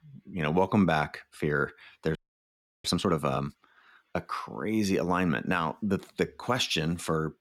you know, welcome back fear. There's some sort of um, a crazy alignment. Now, the, the question for